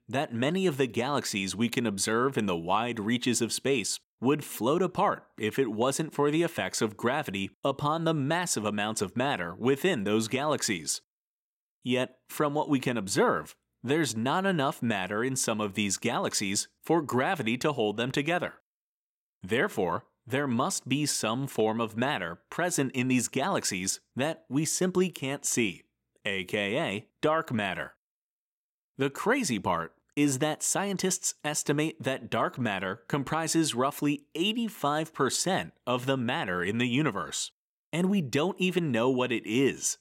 that many of the galaxies we can observe in the wide reaches of space would float apart if it wasn't for the effects of gravity upon the massive amounts of matter within those galaxies. Yet, from what we can observe, there's not enough matter in some of these galaxies for gravity to hold them together. Therefore, there must be some form of matter present in these galaxies that we simply can't see, aka dark matter. The crazy part is that scientists estimate that dark matter comprises roughly 85% of the matter in the universe, and we don't even know what it is.